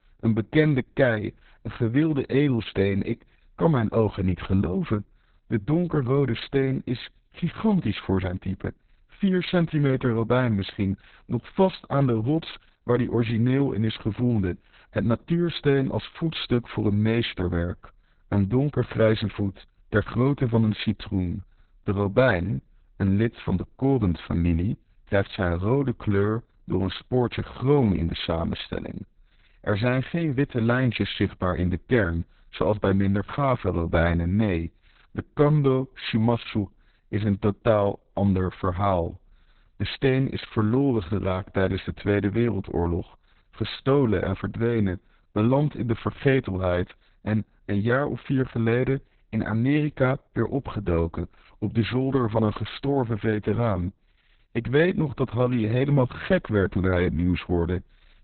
een bekende kei, een gewilde edelsteen. Ik kan mijn ogen niet geloven. De donkerrode steen is gigantisch voor zijn type. 4 centimeter robijn misschien, nog vast aan de rots waar die origineel in is gevonden. Het natuursteen als voetstuk voor een meesterwerk. Een donkergrijze voet, ter grootte van een citroen. De robijn, een lid van de Kordent familie, krijgt zijn rode kleur door een spoortje chroom in de samenstelling. Er zijn geen witte lijntjes zichtbaar in de kern, zoals bij minder gave robijnen, nee. De kando shimasu is een totaal... Ander verhaal. De steen is verloren geraakt tijdens de Tweede Wereldoorlog, gestolen en verdwenen, beland in de vergetelheid en een jaar of vier geleden in Amerika weer opgedoken op de zolder van een gestorven veteraan. Ik weet nog dat Harry helemaal gek werd toen hij het nieuws hoorde.